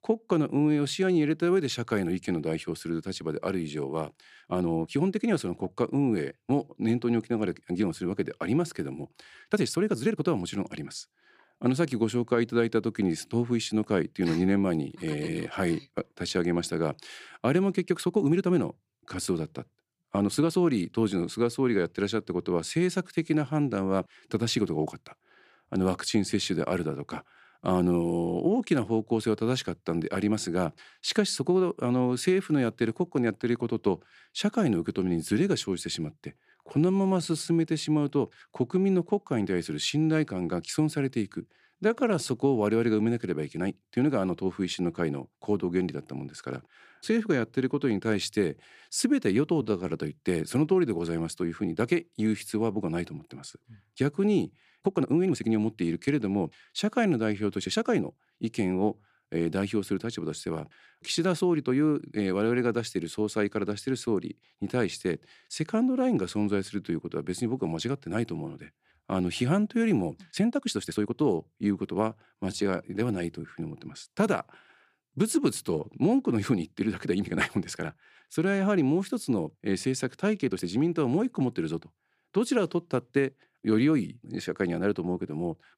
国家の運営を視野に入れた上で社会の意見を代表する立場である以上はあの基本的にはその国家運営も念頭に置きながら議論をするわけでありますけどもただしそれがずれることはもちろんあります。あのさっきご紹介いただいたときに、ね、豆腐一首の会というのを2年前に 、えーはい、立ち上げましたがあれも結局そこを埋めるための活動だった。あの菅総理当時の菅総理がやってらっしゃったことは政策的な判断は正しいことが多かった。あのワクチン接種であるだとかあの大きな方向性は正しかったんでありますがしかしそこを政府のやっている国庫のやっていることと社会の受け止めにズレが生じてしまってこのまま進めてしまうと国民の国家に対する信頼感が毀損されていくだからそこを我々が埋めなければいけないというのがあの東風維新の会の行動原理だったもんですから政府がやってることに対して全て与党だからといってその通りでございますというふうにだけ言う必要は僕はないと思ってます。逆に国家の運営にも責任を持っているけれども社会の代表として社会の意見を代表する立場としては岸田総理という我々が出している総裁から出している総理に対してセカンドラインが存在するということは別に僕は間違ってないと思うのであの批判というよりも選択肢としてそういうことを言うことは間違いではないというふうに思っていますただブツブツと文句のように言っているだけでは意味がないものですからそれはやはりもう一つの政策体系として自民党はもう一個持っているぞとどちらを取ったってより良い社会にはなると思うけども